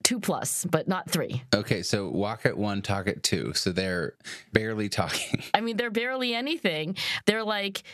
two plus, but not three. Okay, so walk at one, talk at two. So they're barely talking. I mean, they're barely anything. They're like